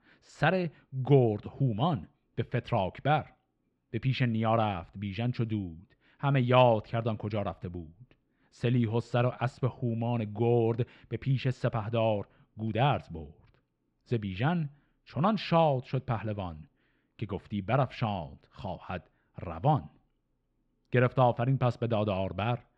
سر گرد هومان به فتراک بر به پیش نیا رفت بیژن چو دود همه یاد کردن کجا رفته بود سلیح و سر و اسب هومان گرد به پیش سپهدار گودرز برد ز بیژن چنان شاد شد پهلوان که گفتی برف شاد خواهد روان گرفت آفرین پس به دادار بر